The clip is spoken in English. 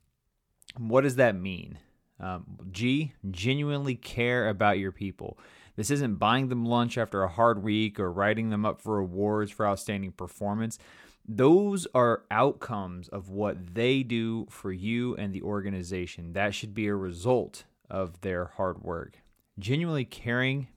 And what does that mean? Um, G, genuinely care about your people. This isn't buying them lunch after a hard week or writing them up for awards for outstanding performance. Those are outcomes of what they do for you and the organization. That should be a result of their hard work. Genuinely caring